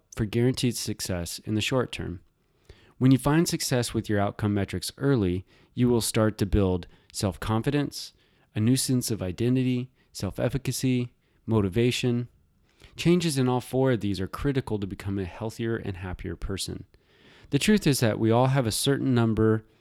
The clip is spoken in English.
for guaranteed success in the short term. When you find success with your outcome metrics early, you will start to build self-confidence, a new sense of identity, self-efficacy, motivation. Changes in all four of these are critical to become a healthier and happier person. The truth is that we all have a certain number.